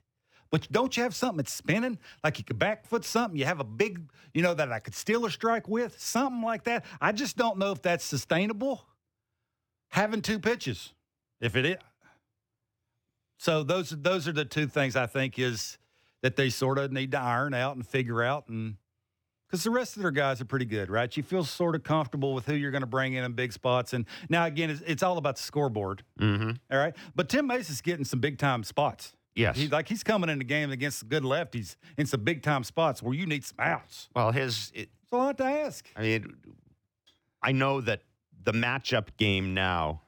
But don't you have something that's spinning? Like you could backfoot something, you have a big, you know, that I could steal a strike with, something like that. I just don't know if that's sustainable having two pitches, if it is. So those those are the two things I think is that they sort of need to iron out and figure out and. Because the rest of their guys are pretty good, right? You feel sort of comfortable with who you're going to bring in in big spots. And now, again, it's, it's all about the scoreboard. Mm-hmm. All right. But Tim Mace is getting some big time spots. Yes. He's like he's coming in the game against the good lefties in some big time spots where you need some outs. Well, his. It, it's a lot to ask. I mean, it, I know that the matchup game now